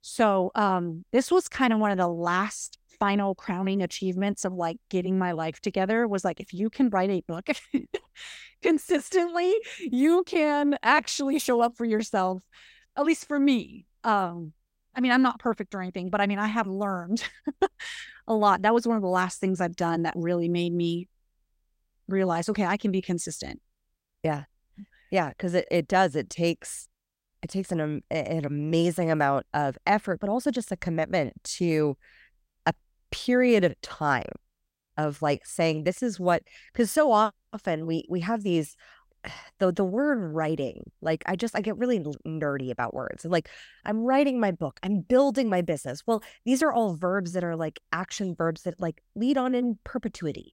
so um this was kind of one of the last final crowning achievements of like getting my life together was like if you can write a book consistently you can actually show up for yourself at least for me um I mean, I'm not perfect or anything, but I mean, I have learned a lot. That was one of the last things I've done that really made me realize, okay, I can be consistent. Yeah, yeah, because it, it does. It takes it takes an an amazing amount of effort, but also just a commitment to a period of time of like saying this is what. Because so often we we have these the The word writing, like I just I get really nerdy about words. And like I'm writing my book, I'm building my business. Well, these are all verbs that are like action verbs that like lead on in perpetuity.